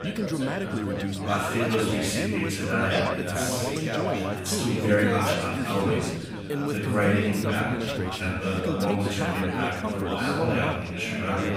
you can dramatically reduce bad cholesterol and the risk of another heart attack while enjoying life too. Because you're human, and with convenient self-administration, you can take Repatha in the comfort of your own home.